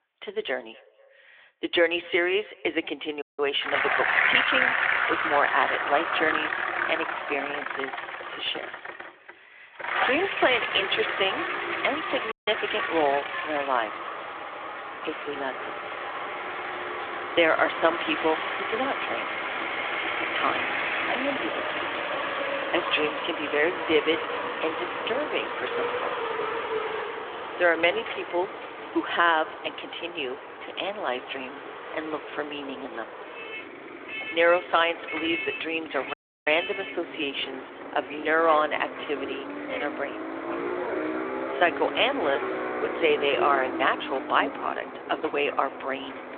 to The Journey. The Journey series is a continuation of the book's teachings with more added life journeys and experiences to share. Dreams play an interesting and significant role in our lives if we let them. There are some people who do not dream. At times, I envy those people, as dreams can be very vivid and disturbing for some of us. There are many people who have and continue to analyze dreams and look for meaning in them. Neuroscience believes that dreams are random associations of neuron activity in our brains. Psychoanalysts would say they are a natural byproduct of the way our brain